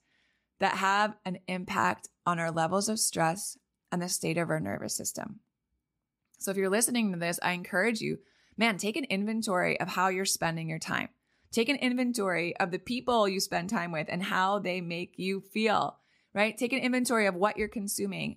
that have an impact on our levels of stress and the state of our nervous system. So if you're listening to this, I encourage you, man, take an inventory of how you're spending your time. Take an inventory of the people you spend time with and how they make you feel, right? Take an inventory of what you're consuming.